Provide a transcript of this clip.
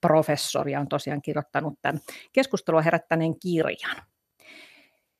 professori ja on tosiaan kirjoittanut tämän keskustelua herättäneen kirjan.